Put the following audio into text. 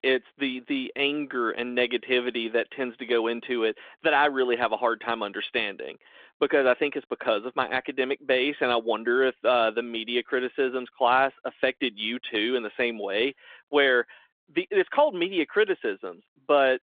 it's the, the anger and negativity that tends to go into it that I really have a hard time understanding because I think it's because of my academic base. And I wonder if, uh, the media criticisms class affected you too in the same way where the, it's called media criticisms, but